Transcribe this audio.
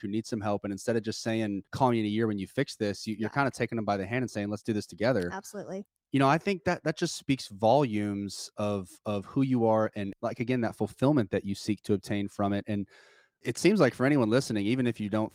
who need some help. And instead of just saying, Call me in a year when you fix this, you, you're yeah. kind of taking them by the hand and saying, Let's do this together. Absolutely. You know, I think that that just speaks volumes of of who you are and like again, that fulfillment that you seek to obtain from it. And it seems like for anyone listening, even if you don't